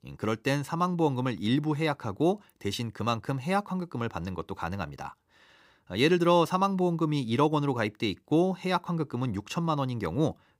그럴 땐 사망보험금을 일부 해약하고 대신 그만큼 해약환급금을 받는 것도 가능합니다. 예를 들어 사망보험금이 1억 원으로 가입돼 있고 해약환급금은 6천만 원인 경우